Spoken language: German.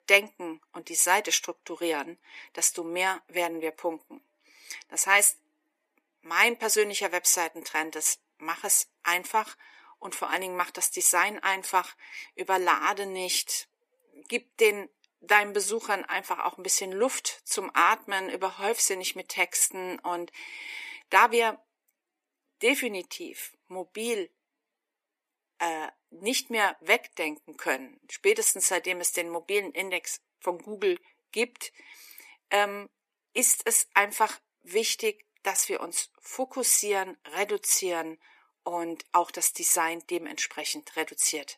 denken und die Seite strukturieren, desto mehr werden wir punkten. Das heißt, mein persönlicher Webseitentrend ist, mach es einfach und vor allen Dingen mach das Design einfach, überlade nicht, gib den deinen besuchern einfach auch ein bisschen luft zum atmen überhäufsinnig nicht mit texten und da wir definitiv mobil äh, nicht mehr wegdenken können spätestens seitdem es den mobilen index von google gibt ähm, ist es einfach wichtig dass wir uns fokussieren reduzieren und auch das design dementsprechend reduziert